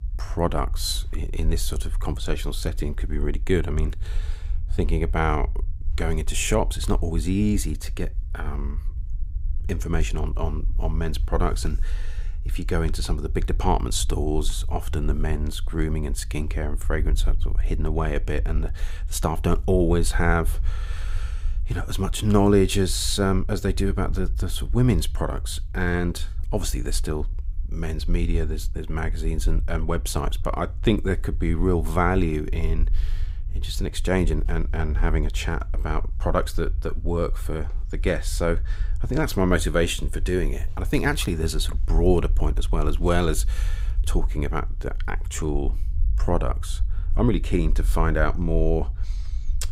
products in this sort of conversational setting could be really good i mean thinking about going into shops it's not always easy to get um, information on, on, on men's products and if you go into some of the big department stores often the men's grooming and skincare and fragrance are sort of hidden away a bit and the, the staff don't always have you know as much knowledge as um, as they do about the the sort of women's products and obviously they're still men's media there's there's magazines and, and websites but i think there could be real value in in just an exchange and, and and having a chat about products that that work for the guests so i think that's my motivation for doing it and i think actually there's a sort of broader point as well as well as talking about the actual products i'm really keen to find out more